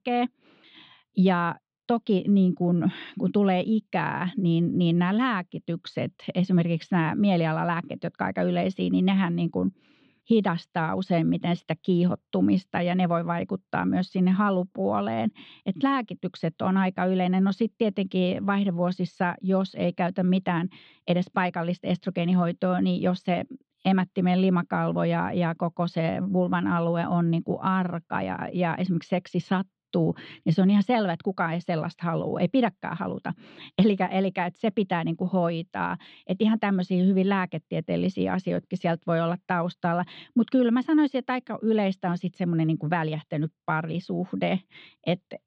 Ja toki niin kun, kun tulee ikää, niin, niin nämä lääkitykset, esimerkiksi nämä mielialalääkkeet, jotka aika yleisiä, niin nehän niin kuin, hidastaa useimmiten sitä kiihottumista ja ne voi vaikuttaa myös sinne halupuoleen. Et lääkitykset on aika yleinen. No Sitten tietenkin vaihdevuosissa, jos ei käytä mitään edes paikallista estrogeenihoitoa, niin jos se emättimen limakalvo ja, ja koko se vulvan alue on niin kuin arka ja, ja esimerkiksi seksi sataa, niin se on ihan selvää, että kukaan ei sellaista halua, ei pidäkään haluta. Eli se pitää niin kuin hoitaa. Et ihan tämmöisiä hyvin lääketieteellisiä asioitakin sieltä voi olla taustalla. Mutta kyllä, mä sanoisin, että aika yleistä on sitten semmoinen niin väljähtänyt parisuhde, että